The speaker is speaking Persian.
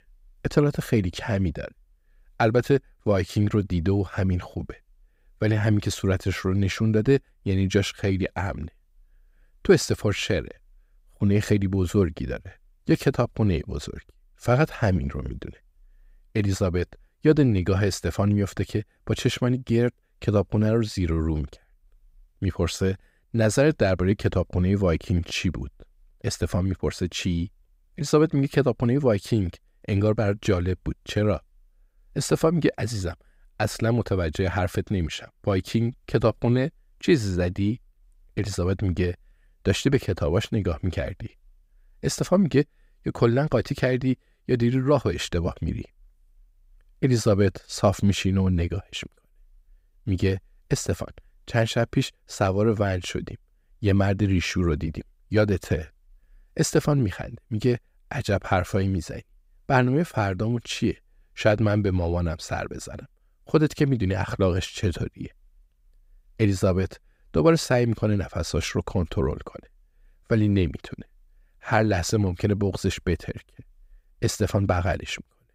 اطلاعات خیلی کمی داره البته وایکینگ رو دیده و همین خوبه ولی همین که صورتش رو نشون داده یعنی جاش خیلی امنه تو استفار شره خونه خیلی بزرگی داره یه کتاب خونه بزرگ فقط همین رو میدونه الیزابت یاد نگاه استفان میفته که با چشمانی گرد کتابخونه رو زیر و رو میکرد میپرسه نظرت درباره کتابخونه وایکینگ چی بود استفان میپرسه چی الیزابت میگه کتابخونه وایکینگ انگار برات جالب بود چرا استفان میگه عزیزم اصلا متوجه حرفت نمیشم وایکینگ کتابخونه چیزی زدی الیزابت میگه داشتی به کتاباش نگاه میکردی استفان میگه یا کلا قاطی کردی یا دیری راه و اشتباه میری الیزابت صاف میشین و نگاهش میکرد. میگه استفان چند شب پیش سوار ون شدیم یه مرد ریشو رو دیدیم یادته استفان میخند میگه عجب حرفایی میزنی برنامه فردامو چیه شاید من به مامانم سر بزنم خودت که میدونی اخلاقش چطوریه الیزابت دوباره سعی میکنه نفساش رو کنترل کنه ولی نمیتونه هر لحظه ممکنه بغزش بترکه استفان بغلش